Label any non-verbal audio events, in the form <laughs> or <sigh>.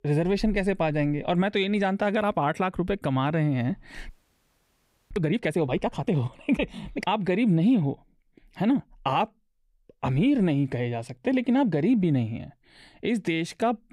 reservation कैसे पा जाएंगे और मैं तो ये नहीं जानता अगर आप आठ लाख रुपये कमा रहे हैं तो गरीब कैसे हो भाई क्या खाते हो लेकिन <laughs> आप गरीब नहीं हो है ना आप अमीर नहीं कहे जा सकते लेकिन आप गरीब भी नहीं हैं इस देश का